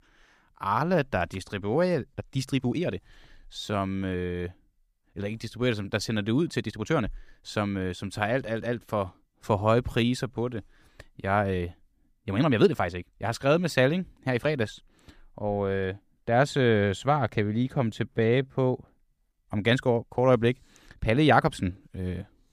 Alle der, der distribuerer, det, som, øh, eller ikke distribuerer det, som der sender det ud til distributørerne, som, øh, som tager alt, alt, alt for, for, høje priser på det. Jeg, øh, jeg må indrømme, jeg ved det faktisk ikke. Jeg har skrevet med Salling her i fredags, og øh, deres øh, svar kan vi lige komme tilbage på om ganske kort øjeblik. Palle Jacobsen, øh,